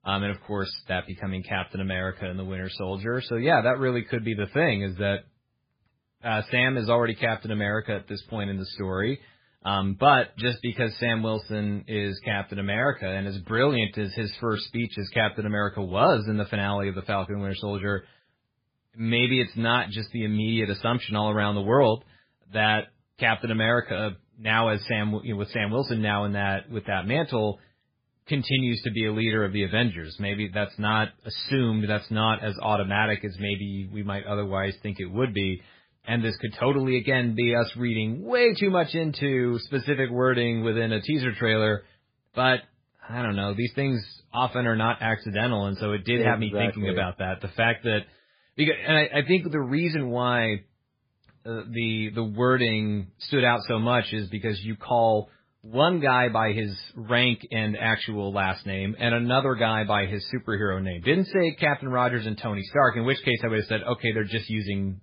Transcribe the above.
Um, and of course, that becoming Captain America and the Winter Soldier. So yeah, that really could be the thing. Is that uh, Sam is already Captain America at this point in the story? Um, but just because Sam Wilson is Captain America, and as brilliant as his first speech as Captain America was in the finale of the Falcon and Winter Soldier, maybe it's not just the immediate assumption all around the world that Captain America now, as Sam, you know, with Sam Wilson now in that with that mantle continues to be a leader of the avengers maybe that's not assumed that's not as automatic as maybe we might otherwise think it would be and this could totally again be us reading way too much into specific wording within a teaser trailer but i don't know these things often are not accidental and so it did exactly. have me thinking about that the fact that because and i think the reason why the the wording stood out so much is because you call one guy by his rank and actual last name, and another guy by his superhero name. Didn't say Captain Rogers and Tony Stark. In which case, I would have said, okay, they're just using